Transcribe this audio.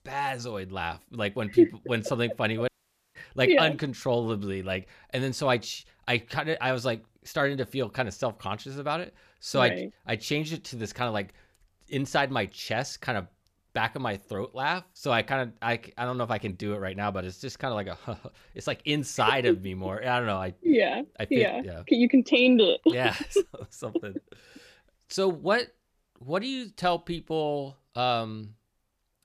laugh, like when people when something funny would like yeah. uncontrollably, like and then so I ch- I kind of I was like starting to feel kind of self-conscious about it so right. i I changed it to this kind of like inside my chest kind of back of my throat laugh so i kind of i, I don't know if i can do it right now but it's just kind of like a it's like inside of me more i don't know i yeah i think yeah. yeah you contained it yeah something so what what do you tell people um,